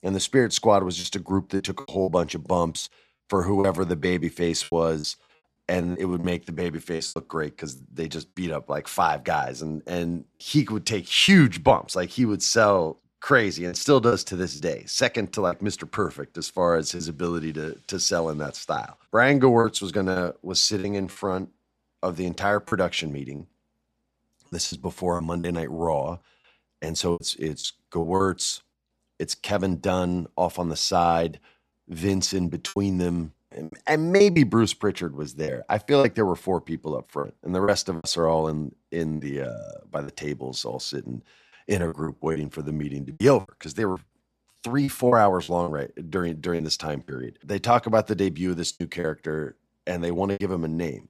And the Spirit Squad was just a group that took a whole bunch of bumps for whoever the babyface was and it would make the babyface look great cuz they just beat up like five guys and and he would take huge bumps like he would sell Crazy and still does to this day, second to like Mr. Perfect as far as his ability to to sell in that style. Brian Gowerz was gonna was sitting in front of the entire production meeting. This is before a Monday night raw. And so it's it's Gewertz, it's Kevin Dunn off on the side, Vince in between them, and, and maybe Bruce Pritchard was there. I feel like there were four people up front, and the rest of us are all in in the uh, by the tables, all sitting in a group waiting for the meeting to be over because they were three four hours long right during during this time period they talk about the debut of this new character and they want to give him a name